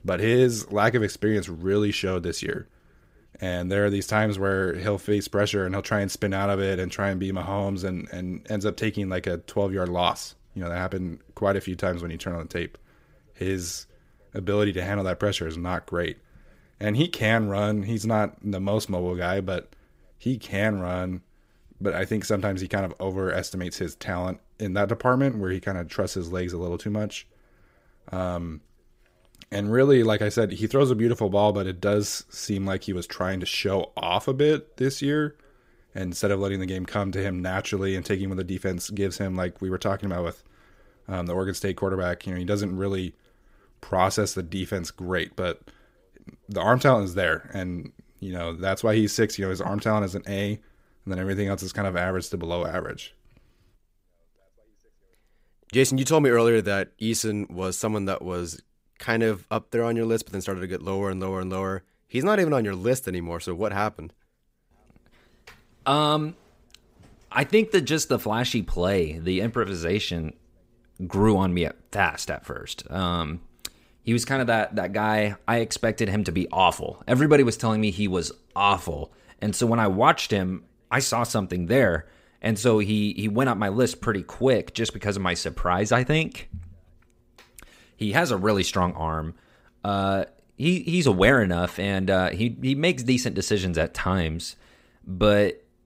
But his lack of experience really showed this year. And there are these times where he'll face pressure and he'll try and spin out of it and try and be Mahomes and and ends up taking like a twelve yard loss. You know that happened quite a few times when you turn on the tape. His ability to handle that pressure is not great. And he can run. He's not the most mobile guy, but he can run. But I think sometimes he kind of overestimates his talent in that department, where he kind of trusts his legs a little too much. Um. And really, like I said, he throws a beautiful ball, but it does seem like he was trying to show off a bit this year and instead of letting the game come to him naturally and taking what the defense gives him, like we were talking about with um, the Oregon State quarterback. You know, he doesn't really process the defense great, but the arm talent is there. And, you know, that's why he's six. You know, his arm talent is an A, and then everything else is kind of average to below average. Jason, you told me earlier that Eason was someone that was kind of up there on your list but then started to get lower and lower and lower. He's not even on your list anymore. So what happened? Um I think that just the flashy play, the improvisation grew on me at fast at first. Um he was kind of that that guy I expected him to be awful. Everybody was telling me he was awful. And so when I watched him, I saw something there, and so he he went up my list pretty quick just because of my surprise, I think he has a really strong arm uh, he, he's aware enough and uh, he, he makes decent decisions at times but